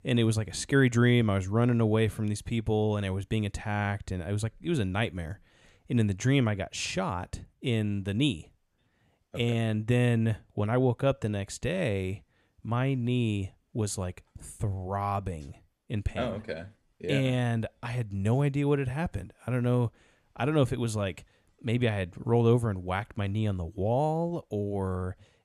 and it was like a scary dream. I was running away from these people and I was being attacked, and I was like, it was a nightmare. And in the dream, I got shot in the knee, okay. and then when I woke up the next day, my knee was like throbbing in pain. Oh, okay. Yeah. And I had no idea what had happened. I don't know I don't know if it was like maybe I had rolled over and whacked my knee on the wall or